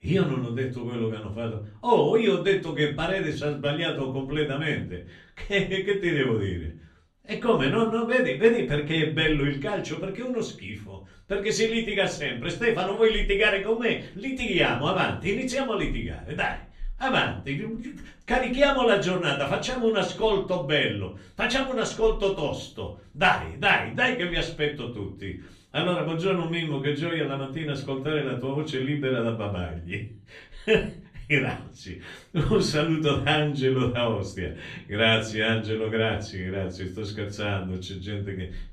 Io non ho detto quello che hanno fatto. Oh, io ho detto che Paredes ha sbagliato completamente. Che, che ti devo dire? E come? No, no, vedi, vedi perché è bello il calcio, perché è uno schifo, perché si litiga sempre. Stefano, vuoi litigare con me? Litighiamo, avanti, iniziamo a litigare. Dai. Avanti, carichiamo la giornata, facciamo un ascolto bello, facciamo un ascolto tosto. Dai, dai, dai che vi aspetto tutti. Allora buongiorno Mimmo, che gioia la mattina ascoltare la tua voce libera da babagli. Grazie. Un saluto da Angelo da Ostia. Grazie, Angelo, grazie, grazie. Sto scherzando, c'è gente che,